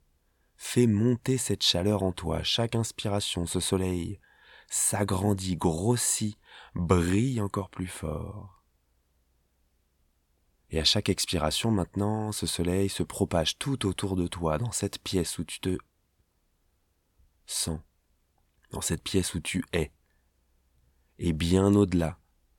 Fais monter cette chaleur en toi. À chaque inspiration, ce soleil s'agrandit, grossit, brille encore plus fort. Et à chaque expiration maintenant, ce soleil se propage tout autour de toi, dans cette pièce où tu te sens, dans cette pièce où tu es. Et bien au-delà,